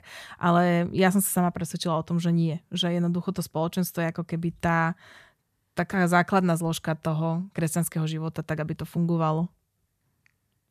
Ale ja som sa sama presvedčila o tom, že nie. Že jednoducho to spoločenstvo je ako keby tá taká základná zložka toho kresťanského života, tak aby to fungovalo v